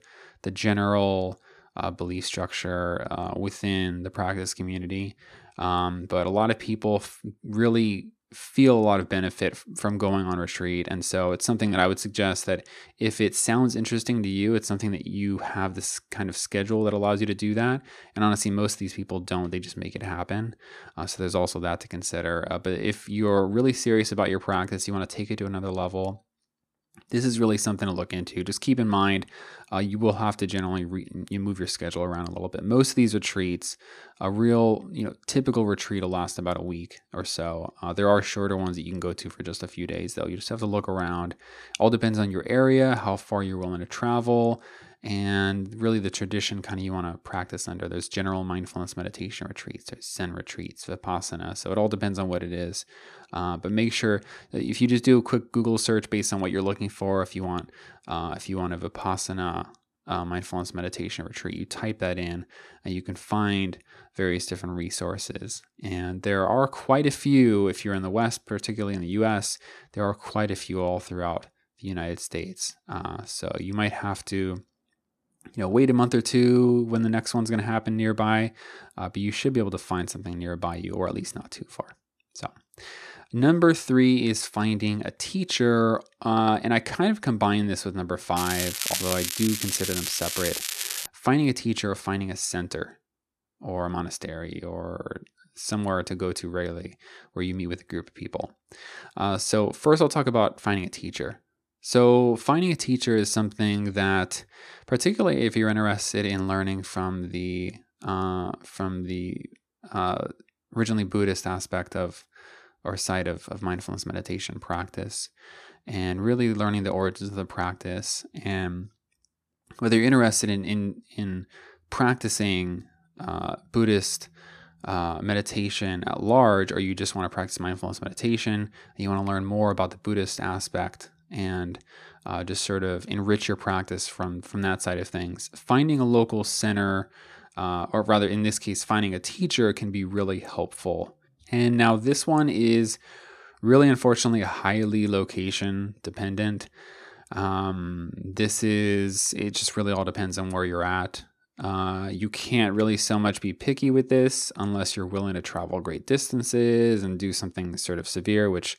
the general uh, belief structure uh, within the practice community. Um, but a lot of people f- really. Feel a lot of benefit from going on retreat. And so it's something that I would suggest that if it sounds interesting to you, it's something that you have this kind of schedule that allows you to do that. And honestly, most of these people don't, they just make it happen. Uh, so there's also that to consider. Uh, but if you're really serious about your practice, you want to take it to another level. This is really something to look into. Just keep in mind uh, you will have to generally you re- move your schedule around a little bit. Most of these retreats, a real you know typical retreat will last about a week or so. Uh, there are shorter ones that you can go to for just a few days though you just have to look around. all depends on your area, how far you're willing to travel and really the tradition kind of you want to practice under there's general mindfulness meditation retreats there's Zen retreats vipassana so it all depends on what it is uh, but make sure that if you just do a quick google search based on what you're looking for if you want uh, if you want a vipassana uh, mindfulness meditation retreat you type that in and you can find various different resources and there are quite a few if you're in the west particularly in the us there are quite a few all throughout the united states uh, so you might have to you know, wait a month or two when the next one's going to happen nearby, uh, but you should be able to find something nearby you, or at least not too far. So, number three is finding a teacher. Uh, and I kind of combine this with number five, although I do consider them separate finding a teacher, or finding a center, or a monastery, or somewhere to go to, rarely where you meet with a group of people. Uh, so, first, I'll talk about finding a teacher. So, finding a teacher is something that, particularly if you're interested in learning from the, uh, from the uh, originally Buddhist aspect of or side of, of mindfulness meditation practice, and really learning the origins of the practice. And whether you're interested in, in, in practicing uh, Buddhist uh, meditation at large, or you just want to practice mindfulness meditation, you want to learn more about the Buddhist aspect. And uh, just sort of enrich your practice from, from that side of things. Finding a local center, uh, or rather, in this case, finding a teacher can be really helpful. And now, this one is really unfortunately highly location dependent. Um, this is, it just really all depends on where you're at. Uh, you can't really so much be picky with this unless you're willing to travel great distances and do something sort of severe, which